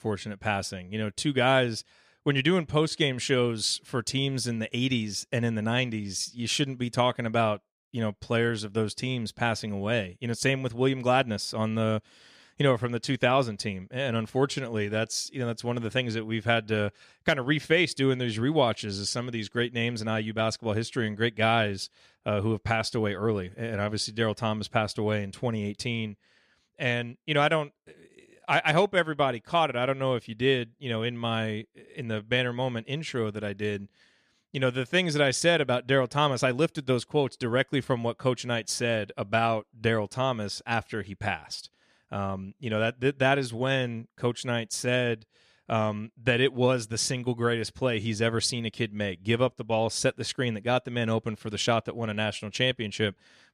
passing. You know, two guys. When you're doing post game shows for teams in the 80s and in the 90s, you shouldn't be talking about, you know, players of those teams passing away. You know, same with William Gladness on the, you know, from the 2000 team. And unfortunately, that's, you know, that's one of the things that we've had to kind of reface doing these rewatches is some of these great names in IU basketball history and great guys uh, who have passed away early. And obviously, Daryl Thomas passed away in 2018. And, you know, I don't. I hope everybody caught it. I don't know if you did. You know, in my in the banner moment intro that I did, you know, the things that I said about Daryl Thomas, I lifted those quotes directly from what Coach Knight said about Daryl Thomas after he passed. Um, you know that that is when Coach Knight said um, that it was the single greatest play he's ever seen a kid make. Give up the ball, set the screen that got the man open for the shot that won a national championship.